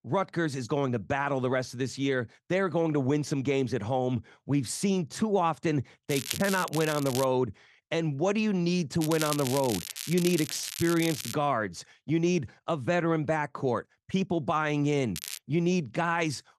Rutgers is going to battle the rest of this year. They're going to win some games at home. We've seen too often they cannot win on the road. And what do you need to win on the road? You need experienced guards. You need a veteran backcourt, people buying in. You need guys